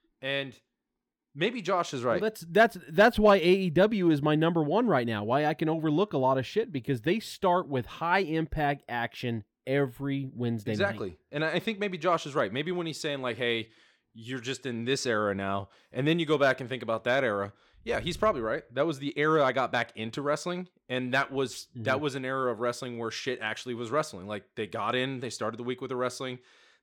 And Maybe Josh is right. Well, that's, that's, that's why AEW is my number one right now. Why I can overlook a lot of shit because they start with high impact action every Wednesday exactly. night. Exactly, and I think maybe Josh is right. Maybe when he's saying like, "Hey, you're just in this era now," and then you go back and think about that era, yeah, he's probably right. That was the era I got back into wrestling, and that was mm-hmm. that was an era of wrestling where shit actually was wrestling. Like they got in, they started the week with the wrestling,